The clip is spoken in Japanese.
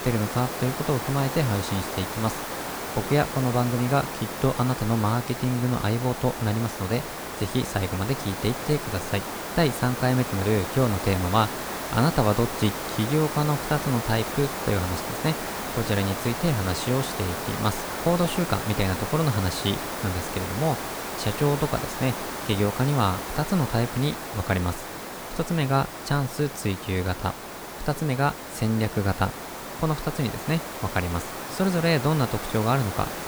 ているのかということを踏まえて配信していきます。僕やこの番組がきっとあなたのマーケティングの相棒となりますので、ぜひ最後まで聞いていってください。第3回目となる今日のテーマは、あなたはどっち起業家の2つのタイプという話ですね。こちらについて話をしていきます。コード習慣みたいなところの話なんですけれども、社長とかですね、起業家には2つのタイプに分かれます。1つ目がチャンス追求型。2つ目が戦略型。この2つにですす。ね、分かりますそれぞれどんな特徴があるのか